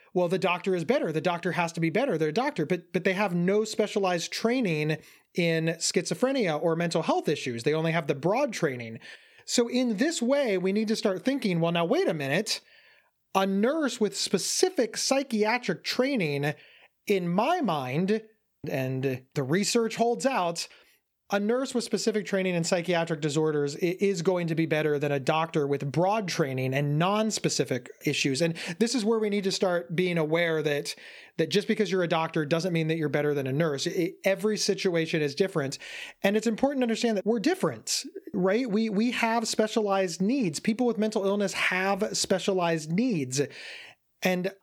well, the doctor is better. The doctor has to be better, they a doctor, but but they have no specialized training in schizophrenia or mental health issues. They only have the broad training. So in this way, we need to start thinking: well, now wait a minute, a nurse with specific psychiatric training in my mind, and the research holds out, a nurse with specific training in psychiatric disorders is going to be better than a doctor with broad training and non specific issues. And this is where we need to start being aware that, that just because you're a doctor doesn't mean that you're better than a nurse. It, every situation is different. And it's important to understand that we're different, right? We, we have specialized needs. People with mental illness have specialized needs. And